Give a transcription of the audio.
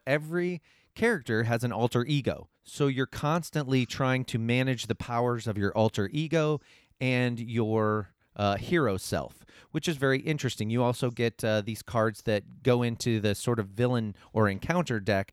every character has an alter ego so you're constantly trying to manage the powers of your alter ego and your uh, hero self, which is very interesting. you also get uh, these cards that go into the sort of villain or encounter deck.